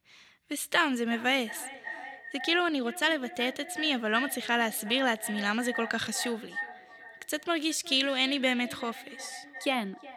וסתם, זה מבאס. זה כאילו אני רוצה לבטא את עצמי, אבל לא מצליחה להסביר לעצמי למה זה כל כך חשוב לי. קצת מרגיש כאילו אין לי באמת חופש. כן,